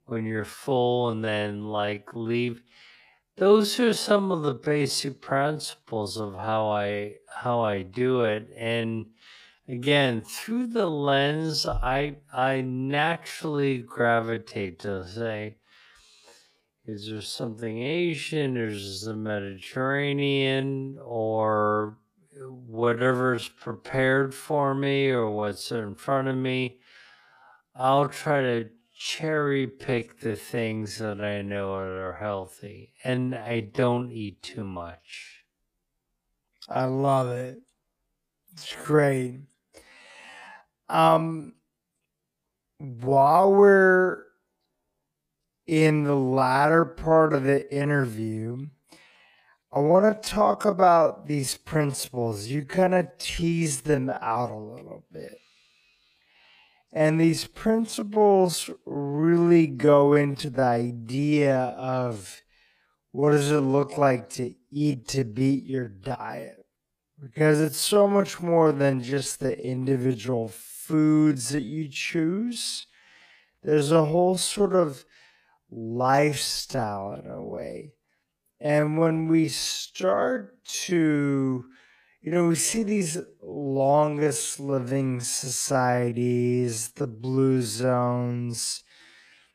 when you're full and then like leave those are some of the basic principles of how I how I do it. And again, through the lens, I, I naturally gravitate to say, is there something Asian? Is this a Mediterranean? Or whatever's prepared for me or what's in front of me, I'll try to cherry pick the things that I know are healthy. And I don't eat too much. I love it. It's great. Um, while we're in the latter part of the interview, I want to talk about these principles. You kind of tease them out a little bit. And these principles really go into the idea of what does it look like to eat to beat your diet? Because it's so much more than just the individual foods that you choose. There's a whole sort of lifestyle in a way. And when we start to, you know, we see these longest living societies, the blue zones,